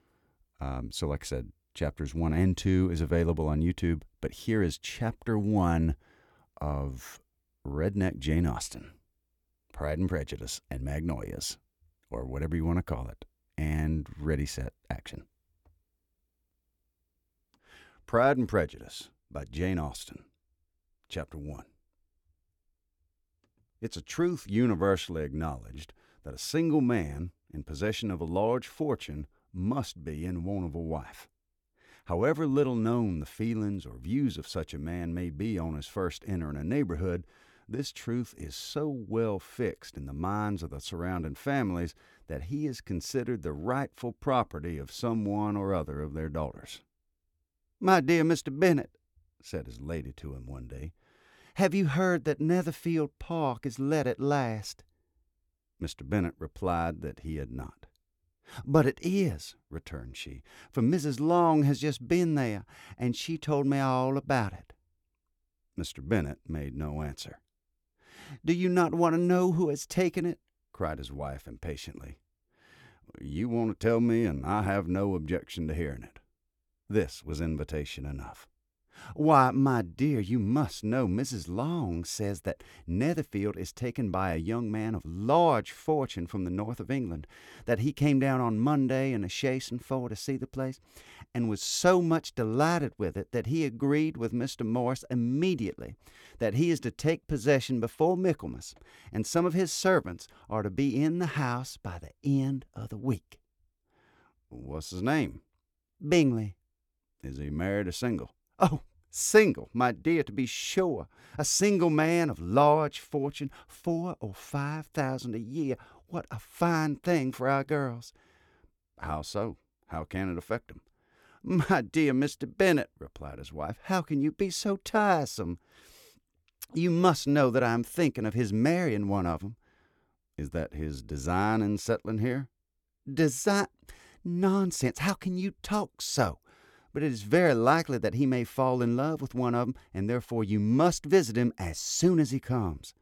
Um, so, like I said, chapters one and two is available on YouTube, but here is chapter one of Redneck Jane Austen, Pride and Prejudice and Magnolias, or whatever you want to call it, and ready, set, action. Pride and Prejudice by Jane Austen, chapter one. It's a truth universally acknowledged that a single man in possession of a large fortune must be in want of a wife. However little known the feelings or views of such a man may be on his first entering a neighborhood, this truth is so well fixed in the minds of the surrounding families that he is considered the rightful property of some one or other of their daughters. My dear Mr. Bennett, said his lady to him one day. Have you heard that Netherfield Park is let at last?" mr Bennet replied that he had not. "But it is," returned she, "for mrs Long has just been there, and she told me all about it." mr Bennet made no answer. "Do you not want to know who has taken it?" cried his wife impatiently. "You want to tell me, and I have no objection to hearing it." This was invitation enough. Why, my dear, you must know Missus Long says that Netherfield is taken by a young man of large fortune from the north of England, that he came down on Monday in a chaise and four to see the place, and was so much delighted with it that he agreed with mister Morris immediately that he is to take possession before michaelmas, and some of his servants are to be in the house by the end of the week. What's his name? Bingley. Is he married or single? Oh, single, my dear, to be sure. A single man of large fortune, four or five thousand a year, what a fine thing for our girls. How so? How can it affect him? My dear, mister Bennett replied his wife, how can you be so tiresome? You must know that I am thinking of his marrying one of em. Is that his design in settling here? Design? Nonsense! How can you talk so? But it is very likely that he may fall in love with one of them, and therefore you must visit him as soon as he comes.